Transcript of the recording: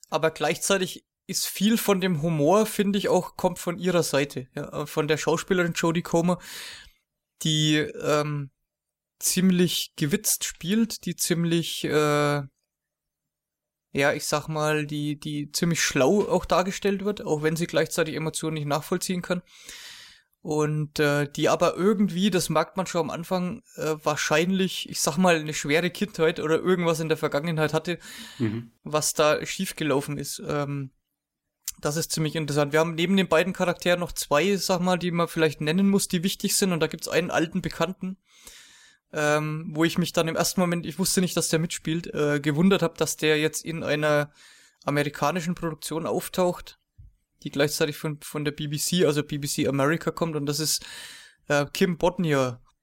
aber gleichzeitig ist viel von dem Humor, finde ich auch, kommt von ihrer Seite, ja, von der Schauspielerin Jodie Comer, die ähm, ziemlich gewitzt spielt, die ziemlich, äh, ja, ich sag mal, die die ziemlich schlau auch dargestellt wird, auch wenn sie gleichzeitig emotionen nicht nachvollziehen kann. Und äh, die aber irgendwie, das merkt man schon am Anfang, äh, wahrscheinlich, ich sag mal, eine schwere Kindheit oder irgendwas in der Vergangenheit hatte, mhm. was da schiefgelaufen ist. Ähm, das ist ziemlich interessant. Wir haben neben den beiden Charakteren noch zwei, sag mal, die man vielleicht nennen muss, die wichtig sind. Und da gibt es einen alten Bekannten, ähm, wo ich mich dann im ersten Moment, ich wusste nicht, dass der mitspielt, äh, gewundert habe, dass der jetzt in einer amerikanischen Produktion auftaucht die gleichzeitig von von der BBC also BBC America kommt und das ist äh, Kim Bodnia